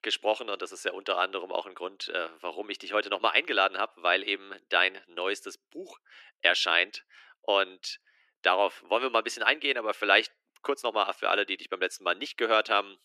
gesprochen und das ist ja unter anderem auch ein Grund, warum ich dich heute nochmal eingeladen habe, weil eben dein neuestes Buch erscheint und darauf wollen wir mal ein bisschen eingehen, aber vielleicht kurz nochmal für alle, die dich beim letzten Mal nicht gehört haben,